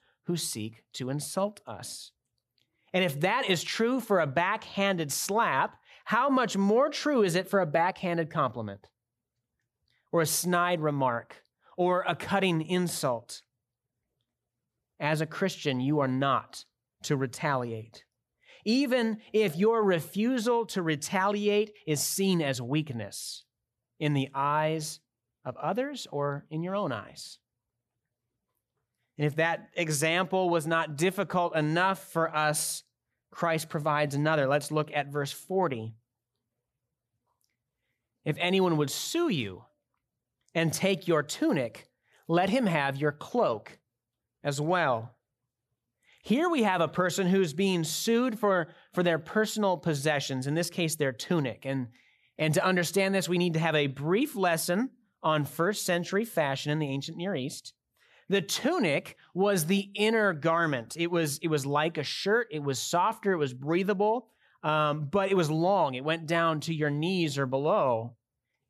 who seek to insult us. And if that is true for a backhanded slap, how much more true is it for a backhanded compliment, or a snide remark, or a cutting insult? As a Christian, you are not. To retaliate, even if your refusal to retaliate is seen as weakness in the eyes of others or in your own eyes. And if that example was not difficult enough for us, Christ provides another. Let's look at verse 40. If anyone would sue you and take your tunic, let him have your cloak as well. Here we have a person who's being sued for, for their personal possessions, in this case their tunic. And, and to understand this, we need to have a brief lesson on first century fashion in the ancient Near East. The tunic was the inner garment. It was it was like a shirt. It was softer, it was breathable, um, but it was long. It went down to your knees or below.